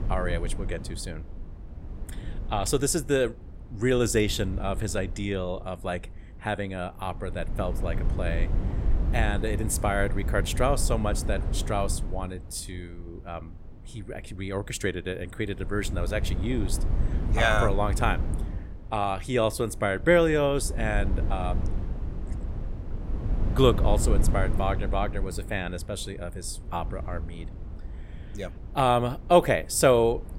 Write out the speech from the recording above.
aria, which we'll get to soon. Uh so this is the realization of his ideal of like Having an opera that felt like a play, and it inspired Richard Strauss so much that Strauss wanted to um, he reorchestrated it and created a version that was actually used yeah. uh, for a long time. Uh, he also inspired Berlioz and um, Gluck. Also inspired Wagner. Wagner was a fan, especially of his opera Armide. Yeah. Um. Okay. So